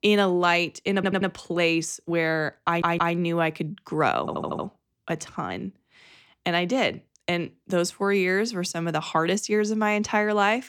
in a light, in a place where I knew I could grow a ton. And I did. And those four years were some of the hardest years of my entire life.